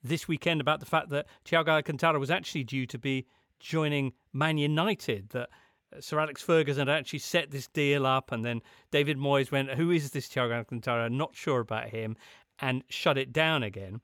this weekend about the fact that Gala Cantara was actually due to be joining Man United. That. Sir Alex Ferguson had actually set this deal up and then David Moyes went who is this Thiago Alcântara not sure about him and shut it down again